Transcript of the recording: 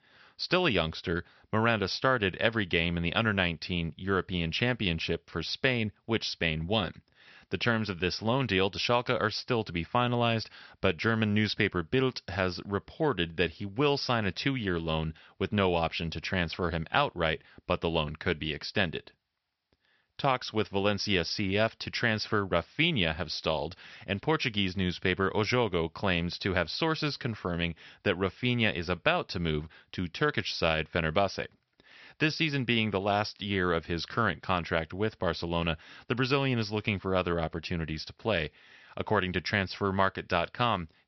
Still a youngster, Miranda started every game in the under-19 European Championship for Spain, which Spain won. The terms of this loan deal to Schalke are still to be finalized, but German newspaper Bild has reported that he will sign a two-year loan with no option to transfer him outright, but the loan could be extended. Talks with Valencia CF to transfer Rafinha have stalled, and Portuguese newspaper Ojogo claims to have sources confirming that Rafinha is about to move to Turkish side Fenerbahce. This season being the last year of his current contract with Barcelona, the Brazilian is looking for other opportunities to play. According to TransferMarket.com,